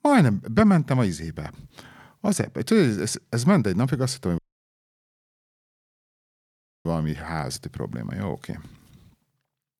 Majdnem bementem a izébe. Azért, tudod, ez, ez ment egy napig, azt hittem, hogy valami házati probléma, jó, oké.